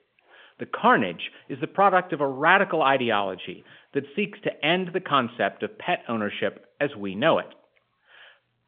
The carnage is the product of a radical ideology that seeks to end the concept of pet ownership as we know it.